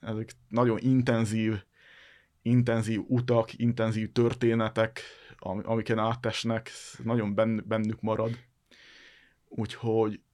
ezek nagyon intenzív, intenzív utak, intenzív történetek, amiken átesnek, ez nagyon bennük marad. Úgyhogy,